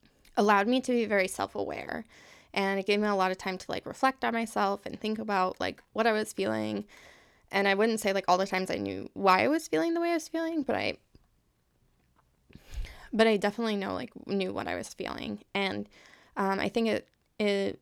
allowed me to be very self aware, and it gave me a lot of time to like reflect on myself and think about like what I was feeling. And I wouldn't say like all the times I knew why I was feeling the way I was feeling, but I, but I definitely know like knew what I was feeling, and um, I think it, it